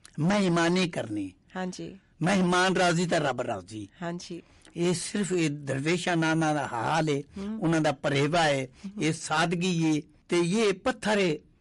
ਮਹਿਮਾਨੀ ਕਰਨੀ ਹਾਂਜੀ ਮਹਿਮਾਨ ਰਾਜ਼ੀ ਤਾਂ ਰੱਬ ਰਾਜ਼ੀ ਹਾਂਜੀ ਇਹ ਸਿਰਫ ਇਹ ਦਰਵੇਸ਼ਾਂ ਨਾਲ ਨਾਲ ਹਾਲ ਹੈ ਉਹਨਾਂ ਦਾ ਪਰੇਵਾ ਹੈ ਇਹ ਸਾਦਗੀ ਹੈ ਤੇ ਇਹ ਪੱਥਰ ਹੈ